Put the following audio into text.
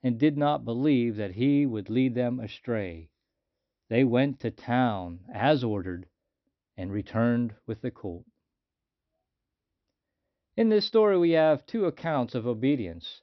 and did not believe that he would lead them astray. They went to town as ordered and returned with the colt. In this story, we have two accounts of obedience.